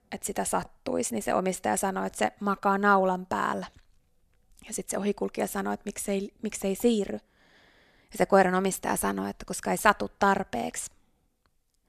että sitä sattuisi, niin se omistaja sanoi, että se makaa naulan päällä. Ja sitten se ohikulkija sanoi, että miksi ei, siirry. Ja se koiran omistaja sanoi, että koska ei satu tarpeeksi.